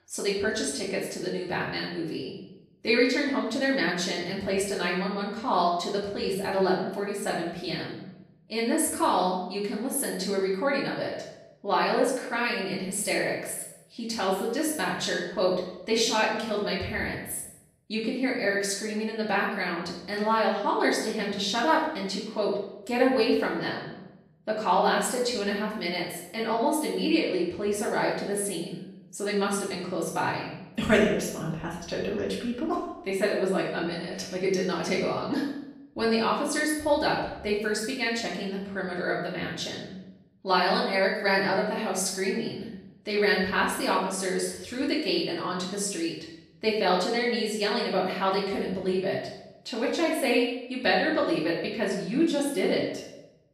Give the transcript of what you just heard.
so they purchased tickets to the new batman movie they returned home to their mansion and placed a 911 call to the police at 11.47 p.m in this call you can listen to a recording of it lyle is crying in hysterics he tells the dispatcher quote, they shot and killed my parents you can hear eric screaming in the background and lyle hollers to him to shut up and to quote get away from them the call lasted two and a half minutes and almost immediately police arrived to the scene so they must have been close by. or they respond pastor to rich people they said it was like a minute like it did not take long when the officers pulled up they first began checking the perimeter of the mansion. Lyle and Eric ran out of the house screaming. They ran past the officers, through the gate, and onto the street. They fell to their knees, yelling about how they couldn't believe it. To which I say, You better believe it because you just did it.